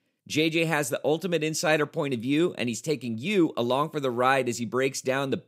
JJ has the ultimate insider point of view, and he's taking you along for the ride as he breaks down the